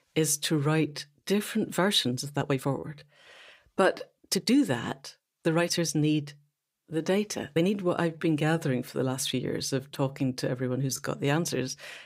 is to write different versions of that way forward. But to do that, the writers need the data. They need what I've been gathering for the last few years of talking to everyone who's got the answers.